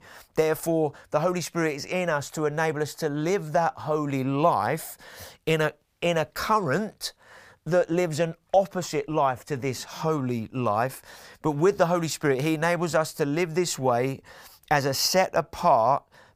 Therefore, the Holy Spirit is in us to enable us to live that holy life in a in a current. That lives an opposite life to this holy life, but with the Holy Spirit, He enables us to live this way as a set apart